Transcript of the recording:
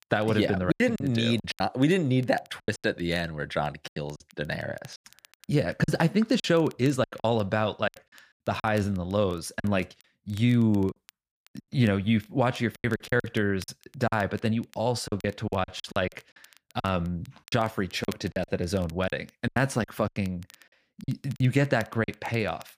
That would have yeah, been the. Right we didn't thing to need do. John. We didn't need that twist at the end where John kills Daenerys. Yeah, because I think the show is like all about like the highs and the lows, and like you you know you watch your favorite characters die but then you also get to watch like um joffrey choke to death at his own wedding and that's like fucking you, you get that great payoff